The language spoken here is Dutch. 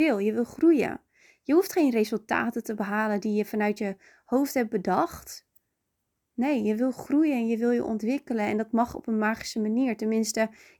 Je wil groeien. Je hoeft geen resultaten te behalen die je vanuit je hoofd hebt bedacht. Nee, je wil groeien en je wil je ontwikkelen en dat mag op een magische manier. Tenminste,